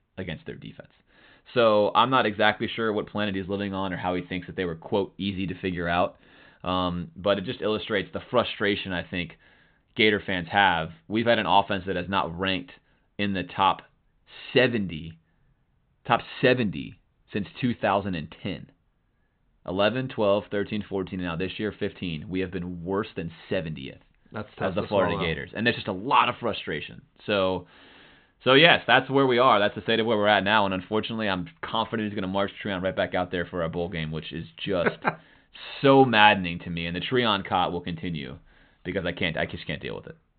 against their defense so i'm not exactly sure what planet he's living on or how he thinks that they were quote easy to figure out um, but it just illustrates the frustration i think gator fans have we've had an offense that has not ranked in the top 70 top 70 since 2010 11 12 13 14 and now this year 15 we have been worse than 70th that's, as that's the florida gators on. and there's just a lot of frustration so so yes that's where we are that's the state of where we're at now and unfortunately i'm confident he's going to march treon right back out there for our bowl game which is just so maddening to me and the treon cot will continue because i can't i just can't deal with it